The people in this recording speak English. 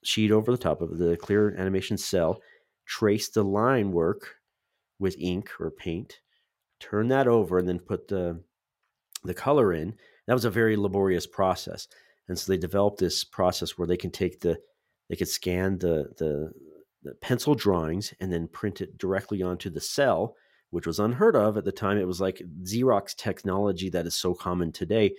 sheet over the top of the clear animation cell trace the line work with ink or paint turn that over and then put the the color in that was a very laborious process and so they developed this process where they can take the they could scan the, the the pencil drawings and then print it directly onto the cell, which was unheard of at the time. It was like Xerox technology that is so common today